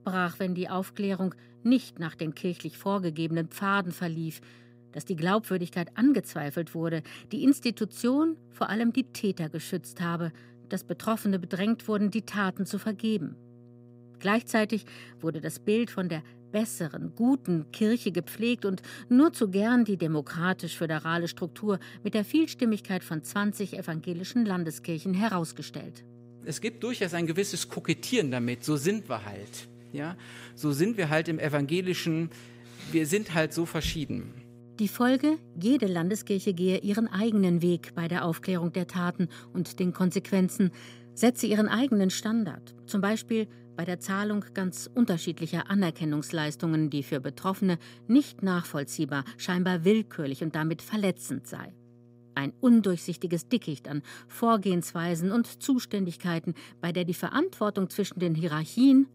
wenn die Aufklärung nicht nach den kirchlich vorgegebenen Pfaden verlief, dass die Glaubwürdigkeit angezweifelt wurde, die Institution vor allem die Täter geschützt habe, dass Betroffene bedrängt wurden, die Taten zu vergeben. Gleichzeitig wurde das Bild von der besseren, guten Kirche gepflegt und nur zu gern die demokratisch-föderale Struktur mit der Vielstimmigkeit von 20 evangelischen Landeskirchen herausgestellt. Es gibt durchaus ein gewisses Kokettieren damit, so sind wir halt, ja, so sind wir halt im evangelischen, wir sind halt so verschieden. Die Folge, jede Landeskirche gehe ihren eigenen Weg bei der Aufklärung der Taten und den Konsequenzen, setze ihren eigenen Standard, zum Beispiel bei der Zahlung ganz unterschiedlicher Anerkennungsleistungen, die für Betroffene nicht nachvollziehbar, scheinbar willkürlich und damit verletzend sei. Ein undurchsichtiges Dickicht an Vorgehensweisen und Zuständigkeiten, bei der die Verantwortung zwischen den Hierarchien,